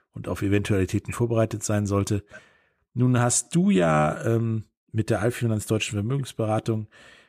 und auf Eventualitäten vorbereitet sein sollte. Nun hast du ja ähm, mit der Allfinanz Deutschen Vermögensberatung